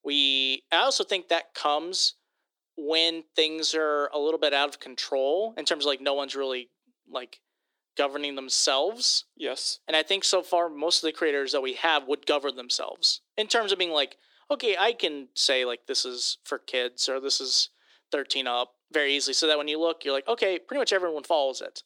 we i also think that comes when things are a little bit out of control in terms of like no one's really like governing themselves yes and i think so far most of the creators that we have would govern themselves in terms of being like okay i can say like this is for kids or this is 13 up very easily so that when you look you're like okay pretty much everyone follows it